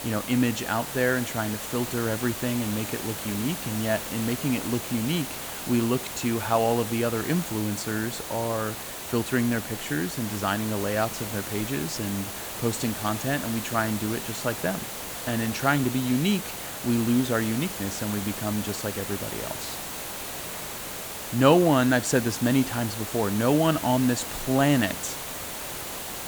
you know, image out there and trying to filter everything and make it look unique. And yet, in making it look unique, we look to how all of the other influencers are filtering their pictures and designing the layouts of their pages and posting content. And we try and do it just like them. And in trying to be unique, we lose our uniqueness and we become just like everybody else. No one, I've said this many times before, no one on this planet